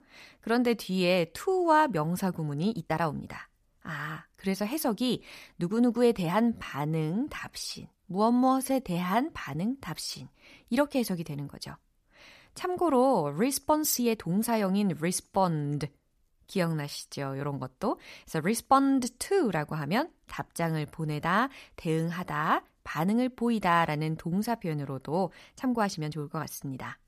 그런데 뒤에 to와 명사 구문이 잇따라옵니다. 아, 그래서 해석이 누구누구에 대한 반응, 답신. 무엇무엇에 대한 반응, 답신. 이렇게 해석이 되는 거죠. 참고로, response의 동사형인 respond. 기억나시죠? 이런 것도. So, respond to라고 하면 답장을 보내다, 대응하다, 반응을 보이다 라는 동사 표현으로도 참고하시면 좋을 것 같습니다.